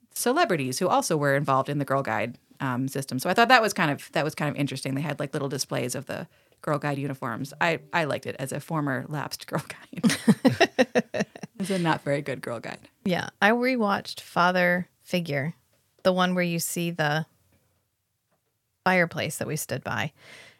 celebrities who also were involved in the girl guide um, system so i thought that was kind of that was kind of interesting they had like little displays of the Girl guide uniforms. I, I liked it as a former lapsed girl guide. it's a not very good girl guide. Yeah. I rewatched Father Figure, the one where you see the fireplace that we stood by.